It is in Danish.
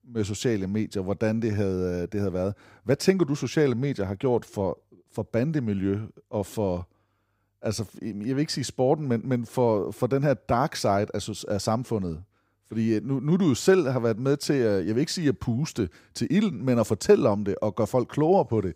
med sociale medier, hvordan det havde, det havde været. Hvad tænker du, sociale medier har gjort for, for bandemiljø og for... Altså, jeg vil ikke sige sporten, men, men for, for den her dark side af, af samfundet, fordi nu har du jo selv har været med til at, jeg vil ikke sige at puste til ilden, men at fortælle om det, og gøre folk klogere på det